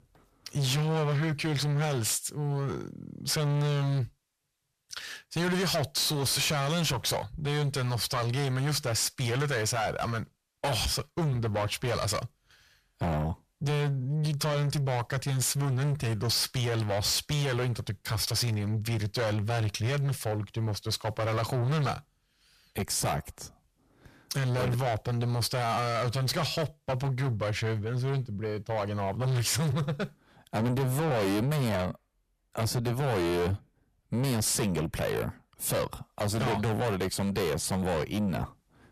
Ja, var hur kul som helst. Och sen, eh, Sen gjorde vi hot sauce challenge också. Det är ju inte nostalgi, men just det här spelet är ju så här, men, åh så underbart spel alltså. Ja. Det tar en tillbaka till en svunnen tid då spel var spel och inte att du kastas in i en virtuell verklighet med folk du måste skapa relationer med. Exakt. Eller det, vapen du måste, utan du ska hoppa på gubbars huvuden så du inte blir tagen av dem liksom. Ja men Det var ju mer, alltså det var ju Mer single player förr. Alltså ja. då, då var det liksom det som var inne.